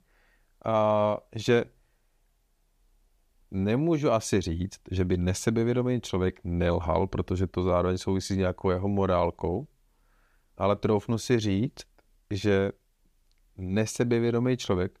A že nemůžu asi říct, že by nesebevědomý člověk nelhal, protože to zároveň souvisí s nějakou jeho morálkou, ale troufnu si říct, že nesebevědomý člověk